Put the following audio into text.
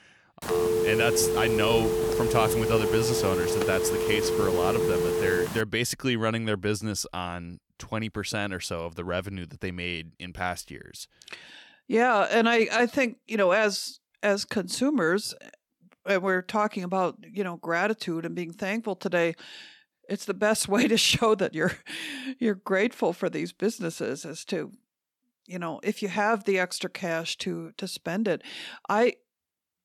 um, and that's I know from talking with other business owners that that's the case for a lot of them that they're they're basically running their business on twenty percent or so of the revenue that they made in past years. Yeah, and I, I think you know as as consumers, and we're talking about you know gratitude and being thankful today. It's the best way to show that you're you're grateful for these businesses. Is to, you know, if you have the extra cash to to spend it, I